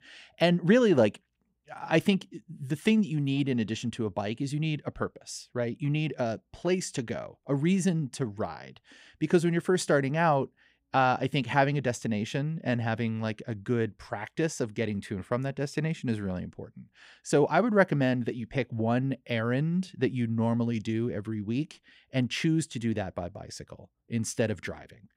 And really, like, I think the thing that you need in addition to a bike is you need a purpose, right? You need a place to go, a reason to ride because when you're first starting out, uh, i think having a destination and having like a good practice of getting to and from that destination is really important so i would recommend that you pick one errand that you normally do every week and choose to do that by bicycle instead of driving